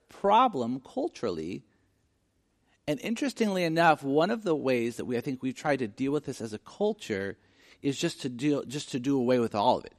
problem culturally. And interestingly enough, one of the ways that we I think we've tried to deal with this as a culture is just to deal just to do away with all of it.